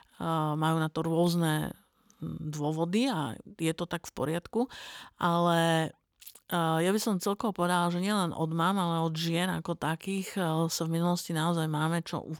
majú na to rôzne dôvody a je to tak v poriadku, ale uh, ja by som celkovo povedala, že nielen od mám, ale od žien ako takých uh, sa v minulosti naozaj máme čo